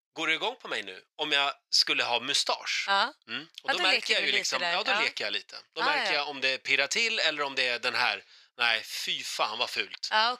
går det igång på mig nu, om jag skulle ha mustasch? Ja. Mm. Och då leker jag lite. Då ah, märker ja. jag om det är piratill eller om det är den här, Nej, fy fan vad fult. Ah,